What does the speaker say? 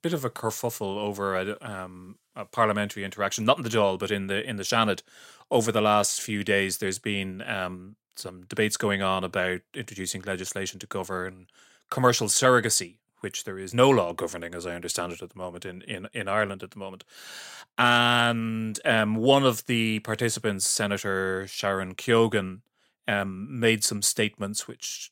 bit of a kerfuffle over a, um, a parliamentary interaction, not in the Dáil but in the in the Seanad. Over the last few days, there's been um, some debates going on about introducing legislation to govern commercial surrogacy, which there is no law governing, as I understand it, at the moment in, in, in Ireland at the moment. And um, one of the participants, Senator Sharon Keogan. Um, made some statements which